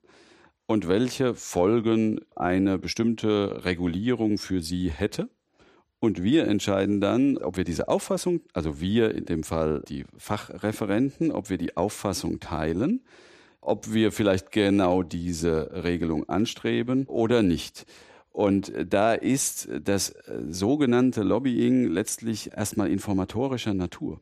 und welche Folgen eine bestimmte Regulierung für sie hätte. Und wir entscheiden dann, ob wir diese Auffassung, also wir in dem Fall die Fachreferenten, ob wir die Auffassung teilen, ob wir vielleicht genau diese Regelung anstreben oder nicht. Und da ist das sogenannte Lobbying letztlich erstmal informatorischer Natur.